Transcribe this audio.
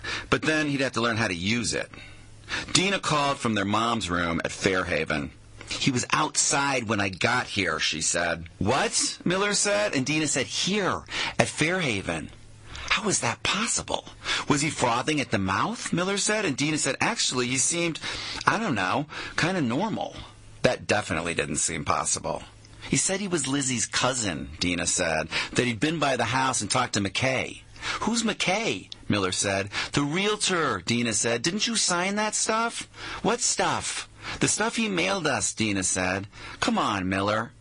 but then he'd have to learn how to use it. Dina called from their mom's room at Fairhaven. He was outside when I got here, she said. What? Miller said, and Dina said here at Fairhaven. How is that possible? was he frothing at the mouth miller said and dina said actually he seemed i don't know kind of normal that definitely didn't seem possible he said he was lizzie's cousin dina said that he'd been by the house and talked to mckay who's mckay miller said the realtor dina said didn't you sign that stuff what stuff the stuff he mailed us dina said come on miller